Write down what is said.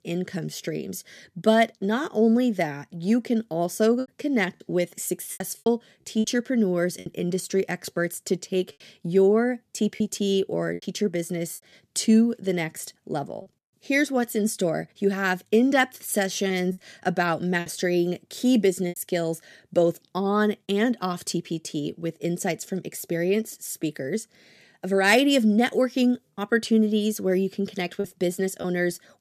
income streams. But not only that, you can also connect with successful teacherpreneurs and industry experts to take your TPT or teacher business to the next level. Here's what's in store. You have in depth sessions about mastering key business skills, both on and off TPT, with insights from experienced speakers. A variety of networking opportunities where you can connect with business owners